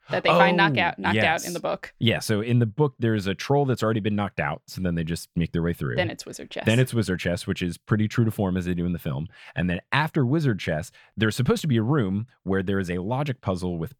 that they oh, find knock out knocked yes. out in the book yeah so in the book there's a troll that's already been knocked out so then they just make their way through then it's wizard chess then it's wizard chess which is pretty true to form as they do in the film and then after wizard chess there's supposed to be a room where there is a logic puzzle with